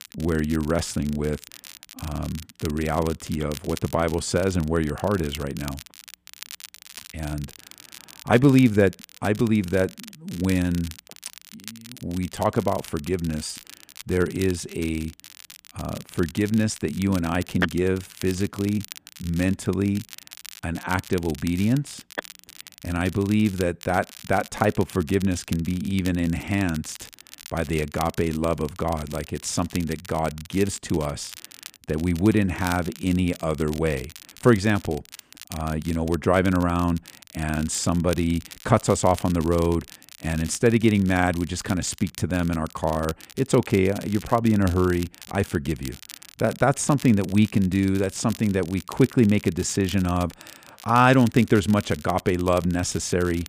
where you're wrestling with um, the reality of what the bible says and where your heart is right now and i believe that i believe that when we talk about forgiveness there is a uh, forgiveness that you and i can give physically mentally an act of obedience and i believe that, that that type of forgiveness can be even enhanced by the agape love of god like it's something that god gives to us that we wouldn't have any other way for example uh, you know we're driving around and somebody cuts us off on the road and instead of getting mad we just kind of speak to them in our car it's okay you're probably in a hurry i forgive you that, that's something that we can do that's something that we quickly make a decision of I don't think there's much agape love necessary